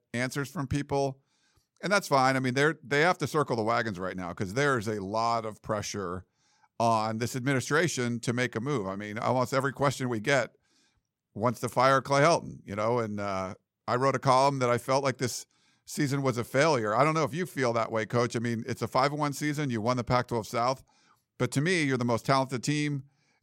answers from people and that's fine. I mean, they're, they have to circle the wagons right now because there's a lot of pressure on this administration to make a move. I mean, almost every question we get wants to fire Clay Helton, you know, and uh, I wrote a column that I felt like this season was a failure. I don't know if you feel that way, coach. I mean, it's a five, one season. You won the PAC 12 South, but to me, you're the most talented team.